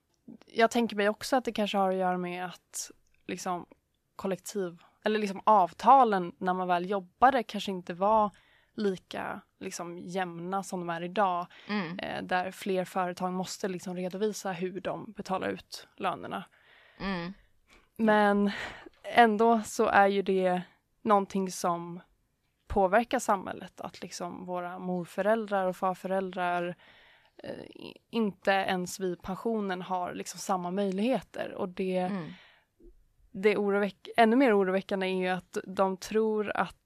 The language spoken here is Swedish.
jag tänker mig också att det kanske har att göra med att liksom kollektiv eller liksom avtalen när man väl jobbade kanske inte var lika liksom jämna som de är idag. Mm. Eh, där fler företag måste liksom redovisa hur de betalar ut lönerna. Mm. Men ändå så är ju det någonting som påverkar samhället. Att liksom våra morföräldrar och farföräldrar eh, inte ens vid pensionen har liksom samma möjligheter. Och det, mm. det oroväck- Ännu mer oroväckande är ju att de tror att